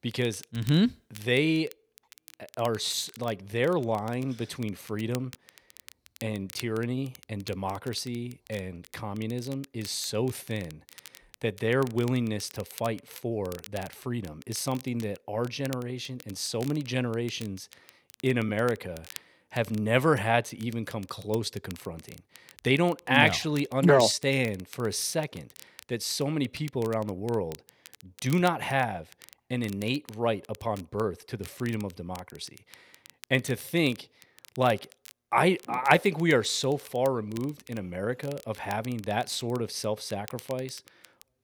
because mm-hmm. they are like their line between freedom and tyranny and democracy and communism is so thin that their willingness to fight for that freedom is something that our generation and so many generations in america have never had to even come close to confronting. they don't actually no. understand no. for a second that so many people around the world do not have an innate right upon birth to the freedom of democracy. and to think like, i, I think we are so far removed in america of having that sort of self-sacrifice,